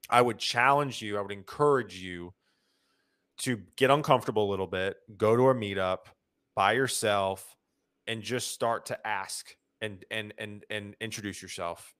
I would challenge you, I would encourage you to get uncomfortable a little bit, go to a meetup by yourself and just start to ask and and and and introduce yourself